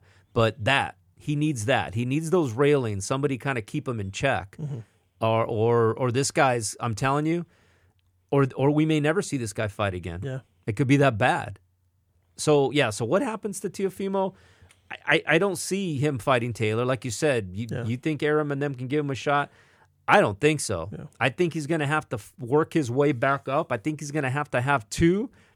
but that he needs that. He needs those railings. Somebody kind of keep him in check, mm-hmm. or or or this guy's. I'm telling you, or or we may never see this guy fight again. Yeah, it could be that bad. So yeah. So what happens to Tiofimo? I, I I don't see him fighting Taylor. Like you said, you yeah. you think Aram and them can give him a shot? I don't think so. Yeah. I think he's going to have to work his way back up. I think he's going to have to have two,